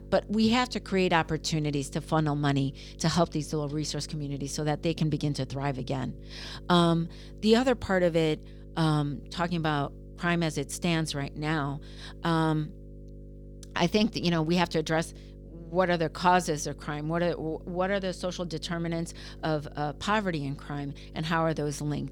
But we have to create opportunities to funnel money to help these low resource communities so that they can begin to thrive again. Um, the other part of it, um, talking about. Crime as it stands right now, um, I think that you know we have to address what are the causes of crime. What are what are the social determinants of uh, poverty and crime, and how are those